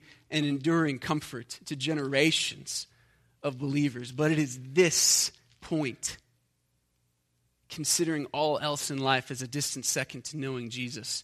an enduring comfort to generations of believers. But it is this point, considering all else in life as a distant second to knowing Jesus,